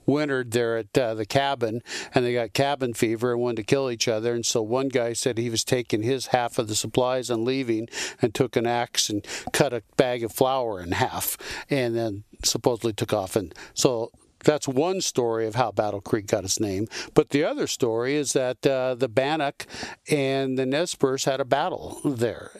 wintered there at uh, the cabin and they got cabin fever and wanted to kill each other. And so one guy said he was taking his half of the supplies and leaving and took an axe and cut a bag of flour in half and then supposedly took off. And so that's one story of how Battle Creek got its name. But the other story is that uh, the Bannock and the nespers had a battle there